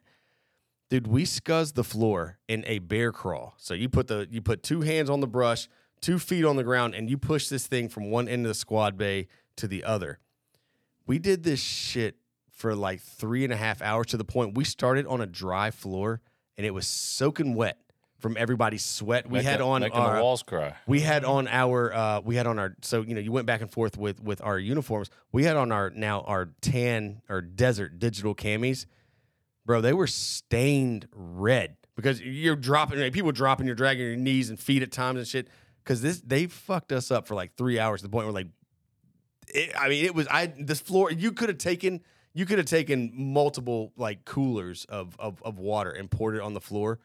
Dude, we scuzzed the floor in a bear crawl. So you put the you put two hands on the brush. Two feet on the ground, and you push this thing from one end of the squad bay to the other. We did this shit for like three and a half hours to the point we started on a dry floor and it was soaking wet from everybody's sweat. We Make had a, on making our the walls cry. We had on our uh, we had on our so you know you went back and forth with with our uniforms. We had on our now our tan or desert digital camis, bro. They were stained red because you're dropping like, people are dropping. You're dragging your knees and feet at times and shit. Cause this, they fucked us up for like three hours to the point where like, it, I mean, it was I this floor you could have taken you could have taken multiple like coolers of, of of water and poured it on the floor